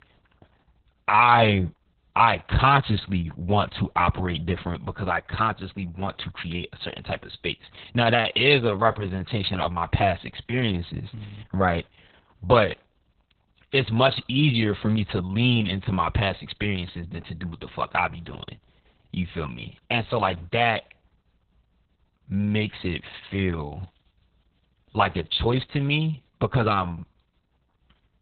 I I consciously want to operate different because I consciously want to create a certain type of space now that is a representation of my past experiences mm-hmm. right but it's much easier for me to lean into my past experiences than to do what the fuck I be doing you feel me and so like that Makes it feel like a choice to me because I'm